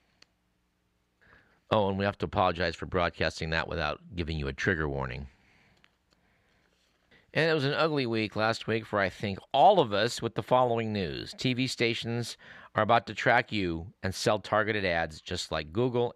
Oh, and we have to apologize for broadcasting that without giving you a trigger warning. And it was an ugly week last week for, I think, all of us with the following news. TV stations are about to track you and sell targeted ads just like Google